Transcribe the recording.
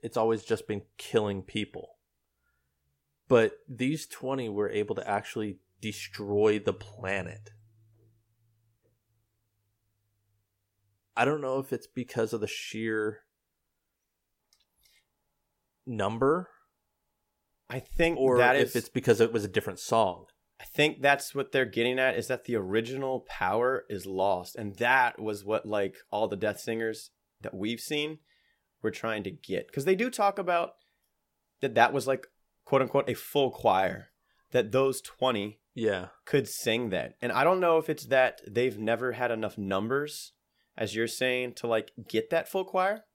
it's always just been killing people but these 20 were able to actually destroy the planet i don't know if it's because of the sheer number i think or that if is, it's because it was a different song i think that's what they're getting at is that the original power is lost and that was what like all the death singers that we've seen were trying to get because they do talk about that that was like quote unquote a full choir that those 20 yeah could sing that and i don't know if it's that they've never had enough numbers as you're saying to like get that full choir